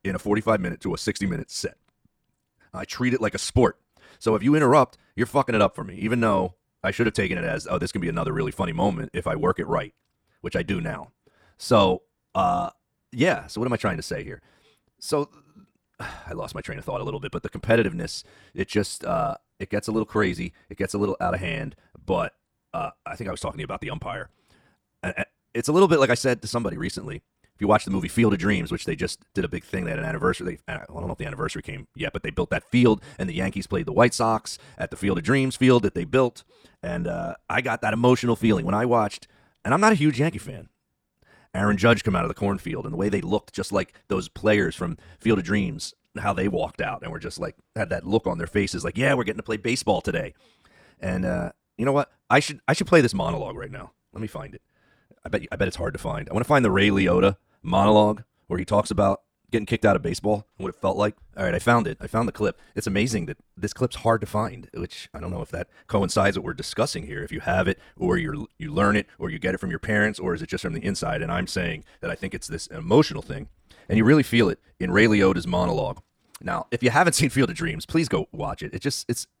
in a 45-minute to a 60-minute set i treat it like a sport. so if you interrupt, you're fucking it up for me, even though i should have taken it as, oh, this can be another really funny moment if i work it right, which i do now. so, uh, yeah, so what am i trying to say here? so i lost my train of thought a little bit, but the competitiveness, it just, uh, it gets a little crazy, it gets a little out of hand, but, uh, I think I was talking to you about the umpire, and, and it's a little bit like I said to somebody recently. If you watch the movie Field of Dreams, which they just did a big thing, they had an anniversary. They, I don't know if the anniversary came yet, but they built that field, and the Yankees played the White Sox at the Field of Dreams field that they built. And uh, I got that emotional feeling when I watched, and I'm not a huge Yankee fan. Aaron Judge come out of the cornfield, and the way they looked just like those players from Field of Dreams. How they walked out and were just like had that look on their faces, like yeah, we're getting to play baseball today. And uh, you know what? I should I should play this monologue right now. Let me find it. I bet you, I bet it's hard to find. I want to find the Ray Liotta monologue where he talks about getting kicked out of baseball and what it felt like. All right, I found it. I found the clip. It's amazing that this clip's hard to find, which I don't know if that coincides with what we're discussing here. If you have it or you're, you learn it or you get it from your parents or is it just from the inside? And I'm saying that I think it's this emotional thing and you really feel it in Ray Liotta's monologue. Now, if you haven't seen Field of Dreams, please go watch it. It just, it's,